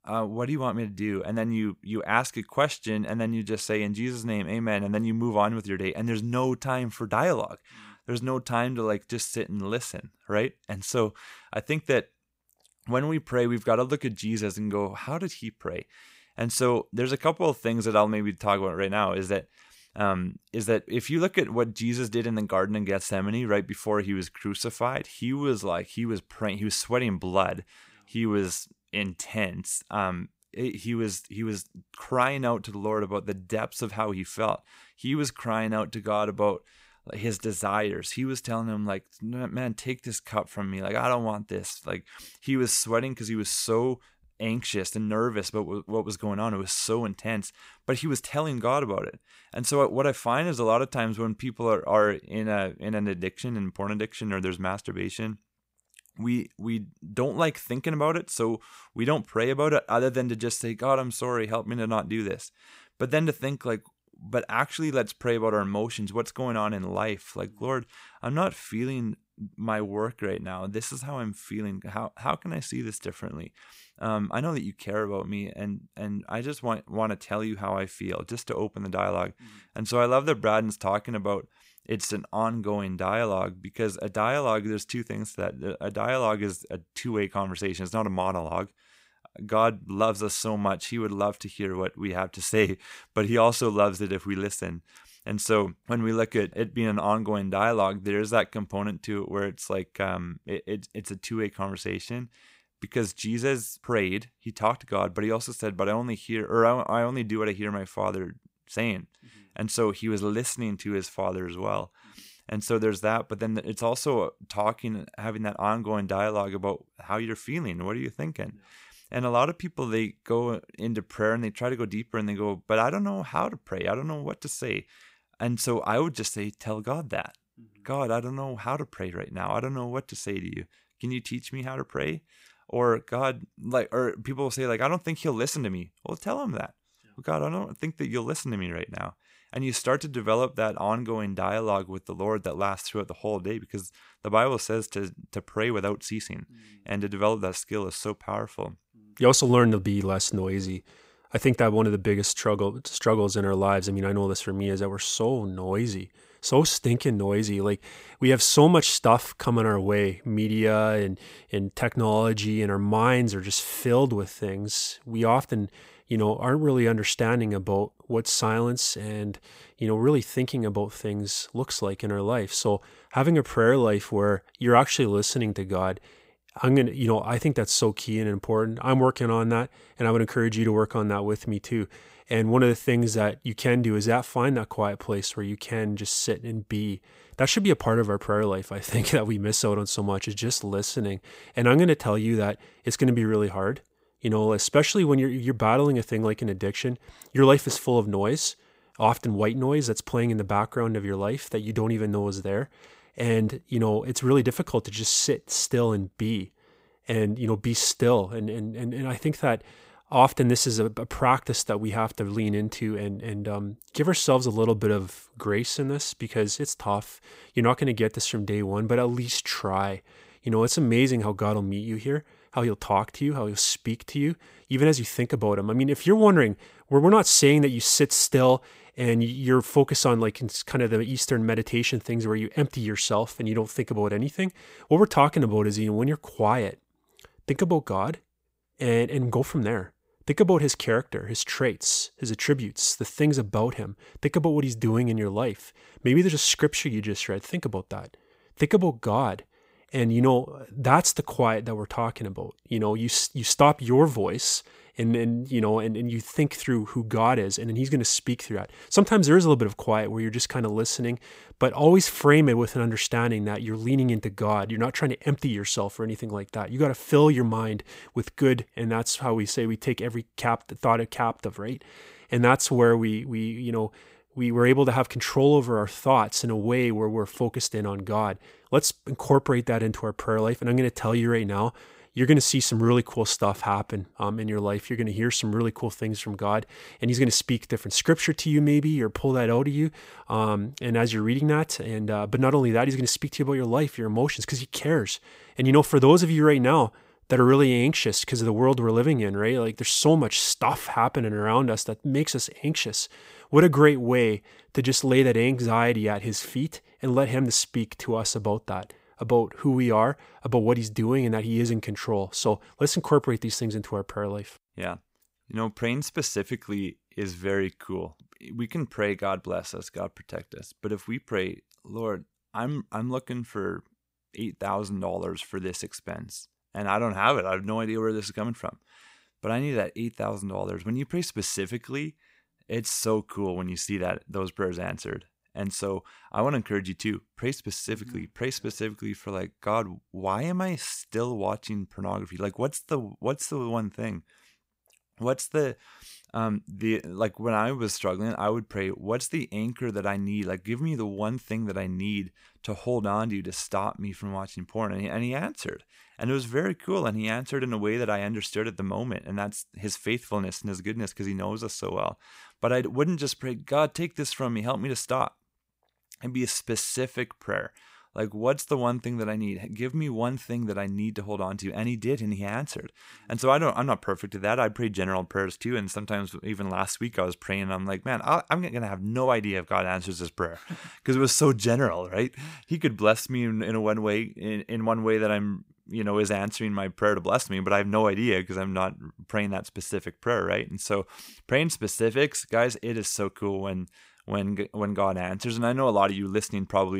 uh, what do you want me to do and then you you ask a question and then you just say in jesus name amen and then you move on with your day and there's no time for dialogue there's no time to like just sit and listen, right? And so I think that when we pray, we've got to look at Jesus and go, how did he pray? And so there's a couple of things that I'll maybe talk about right now. Is that um is that if you look at what Jesus did in the Garden of Gethsemane right before he was crucified, he was like he was praying, he was sweating blood. He was intense. Um it, he was he was crying out to the Lord about the depths of how he felt. He was crying out to God about his desires he was telling him like man take this cup from me like i don't want this like he was sweating because he was so anxious and nervous about w- what was going on it was so intense but he was telling god about it and so what i find is a lot of times when people are, are in a in an addiction and porn addiction or there's masturbation we we don't like thinking about it so we don't pray about it other than to just say god i'm sorry help me to not do this but then to think like but actually, let's pray about our emotions. What's going on in life? Like, Lord, I'm not feeling my work right now. This is how I'm feeling. How how can I see this differently? Um, I know that you care about me, and and I just want want to tell you how I feel, just to open the dialogue. Mm-hmm. And so I love that Braden's talking about it's an ongoing dialogue because a dialogue there's two things to that a dialogue is a two-way conversation. It's not a monologue. God loves us so much, He would love to hear what we have to say, but He also loves it if we listen. And so, when we look at it being an ongoing dialogue, there is that component to it where it's like, um, it's a two way conversation because Jesus prayed, He talked to God, but He also said, But I only hear or I I only do what I hear my Father saying. Mm -hmm. And so, He was listening to His Father as well. Mm -hmm. And so, there's that, but then it's also talking, having that ongoing dialogue about how you're feeling, what are you thinking and a lot of people they go into prayer and they try to go deeper and they go but I don't know how to pray I don't know what to say and so I would just say tell God that mm-hmm. God I don't know how to pray right now I don't know what to say to you can you teach me how to pray or God like or people will say like I don't think he'll listen to me well tell him that yeah. well, God I don't think that you'll listen to me right now and you start to develop that ongoing dialogue with the Lord that lasts throughout the whole day because the Bible says to, to pray without ceasing mm-hmm. and to develop that skill is so powerful you also learn to be less noisy. I think that one of the biggest struggle struggles in our lives, I mean, I know this for me, is that we're so noisy, so stinking noisy. Like we have so much stuff coming our way, media and, and technology and our minds are just filled with things. We often, you know, aren't really understanding about what silence and you know really thinking about things looks like in our life. So having a prayer life where you're actually listening to God. I'm gonna, you know, I think that's so key and important. I'm working on that. And I would encourage you to work on that with me too. And one of the things that you can do is that find that quiet place where you can just sit and be. That should be a part of our prayer life, I think, that we miss out on so much is just listening. And I'm gonna tell you that it's gonna be really hard. You know, especially when you're you're battling a thing like an addiction. Your life is full of noise, often white noise that's playing in the background of your life that you don't even know is there and you know it's really difficult to just sit still and be and you know be still and and, and i think that often this is a, a practice that we have to lean into and and um, give ourselves a little bit of grace in this because it's tough you're not going to get this from day one but at least try you know it's amazing how god will meet you here how he'll talk to you how he'll speak to you even as you think about him i mean if you're wondering we're not saying that you sit still and you're focused on like kind of the eastern meditation things where you empty yourself and you don't think about anything what we're talking about is you know, when you're quiet think about God and and go from there think about his character his traits his attributes the things about him think about what he's doing in your life maybe there's a scripture you just read think about that think about God and you know that's the quiet that we're talking about you know you you stop your voice and and you know, and, and you think through who God is and then he's gonna speak through that. Sometimes there is a little bit of quiet where you're just kind of listening, but always frame it with an understanding that you're leaning into God. You're not trying to empty yourself or anything like that. You gotta fill your mind with good, and that's how we say we take every captive, thought a captive, right? And that's where we we you know we were able to have control over our thoughts in a way where we're focused in on God. Let's incorporate that into our prayer life. And I'm gonna tell you right now you're going to see some really cool stuff happen um, in your life you're going to hear some really cool things from god and he's going to speak different scripture to you maybe or pull that out of you um, and as you're reading that and uh, but not only that he's going to speak to you about your life your emotions because he cares and you know for those of you right now that are really anxious because of the world we're living in right like there's so much stuff happening around us that makes us anxious what a great way to just lay that anxiety at his feet and let him to speak to us about that about who we are about what he's doing and that he is in control. So, let's incorporate these things into our prayer life. Yeah. You know, praying specifically is very cool. We can pray God bless us, God protect us. But if we pray, Lord, I'm I'm looking for $8,000 for this expense and I don't have it. I have no idea where this is coming from. But I need that $8,000. When you pray specifically, it's so cool when you see that those prayers answered. And so I want to encourage you to pray specifically pray specifically for like God why am I still watching pornography like what's the what's the one thing what's the um the like when I was struggling I would pray what's the anchor that I need like give me the one thing that I need to hold on to to stop me from watching porn and he, and he answered and it was very cool and he answered in a way that I understood at the moment and that's his faithfulness and his goodness because he knows us so well but I wouldn't just pray God take this from me help me to stop and Be a specific prayer like what's the one thing that I need? Give me one thing that I need to hold on to, and He did and He answered. And so, I don't, I'm not perfect at that. I pray general prayers too. And sometimes, even last week, I was praying, and I'm like, Man, I, I'm gonna have no idea if God answers this prayer because it was so general, right? He could bless me in, in one way, in, in one way that I'm you know, is answering my prayer to bless me, but I have no idea because I'm not praying that specific prayer, right? And so, praying specifics, guys, it is so cool when. When, when god answers and i know a lot of you listening